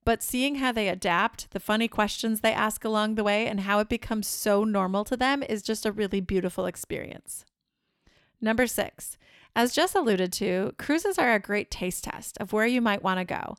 But seeing how they adapt, the funny questions they ask along the way, and how it becomes so normal to them is just a really beautiful experience. Number six, as Jess alluded to, cruises are a great taste test of where you might wanna go,